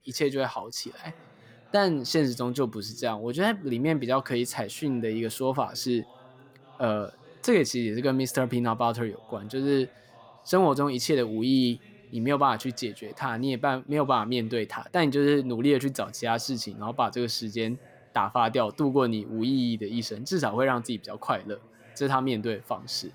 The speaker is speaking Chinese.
一切就会好起来。但现实中就不是这样。我觉得它里面比较可以采训的一个说法是，呃，这个其实也是跟 Mister Peanut Butter 有关，就是生活中一切的无意义，你没有办法去解决它，你也办没有办法面对它，但你就是努力的去找其他事情，然后把这个时间打发掉，度过你无意义的一生，至少会让自己比较快乐。这是他面对的方式